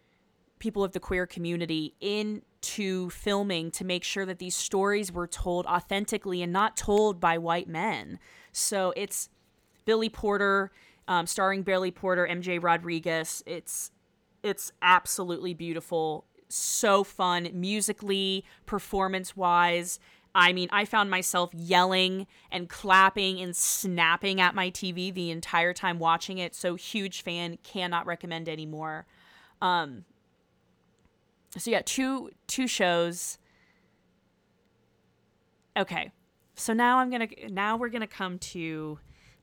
people of the queer community into filming to make sure that these stories were told authentically and not told by white men so it's billy porter um, starring billy porter mj rodriguez it's it's absolutely beautiful so fun musically performance wise i mean i found myself yelling and clapping and snapping at my tv the entire time watching it so huge fan cannot recommend anymore um, so yeah two two shows okay so now i'm gonna now we're gonna come to